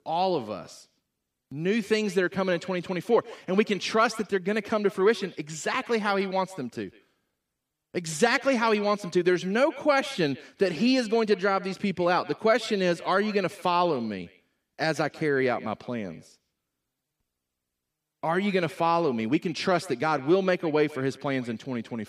all of us. New things that are coming in 2024. And we can trust that they're going to come to fruition exactly how He wants them to. Exactly how he wants them to. There's no question that he is going to drive these people out. The question is, are you going to follow me as I carry out my plans? Are you going to follow me? We can trust that God will make a way for his plans in